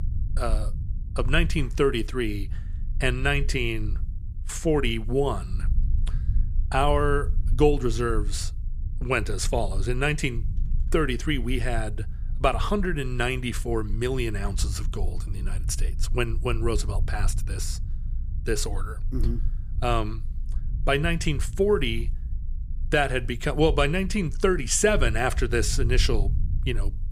of 1933 and 1941 our gold reserves went as follows in 1933 we had about 194 million ounces of gold in the united states when, when roosevelt passed this, this order mm-hmm. um, by 1940 that had become well by 1937 after this initial you know